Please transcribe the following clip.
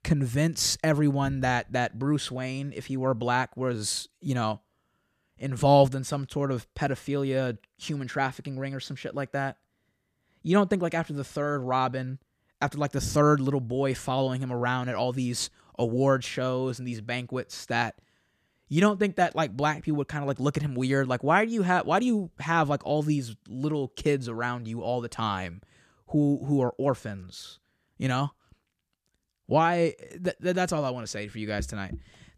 convince everyone that that bruce wayne if he were black was you know involved in some sort of pedophilia human trafficking ring or some shit like that you don't think like after the third robin after like the third little boy following him around at all these award shows and these banquets that you don't think that like black people would kind of like look at him weird like why do you have why do you have like all these little kids around you all the time who who are orphans you know why Th- that's all i want to say for you guys tonight